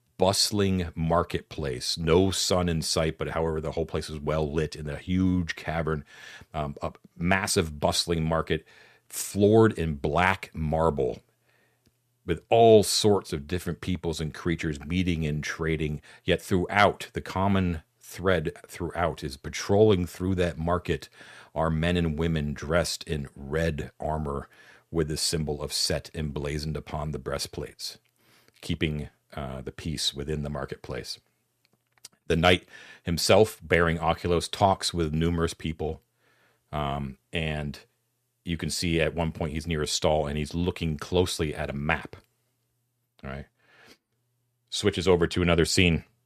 Bustling marketplace, no sun in sight, but however, the whole place is well lit in a huge cavern. Um, a massive, bustling market, floored in black marble, with all sorts of different peoples and creatures meeting and trading. Yet, throughout the common thread, throughout is patrolling through that market are men and women dressed in red armor with the symbol of set emblazoned upon the breastplates, keeping. Uh, the piece within the marketplace. The knight himself, bearing oculos, talks with numerous people. Um, and you can see at one point he's near a stall and he's looking closely at a map. All right. Switches over to another scene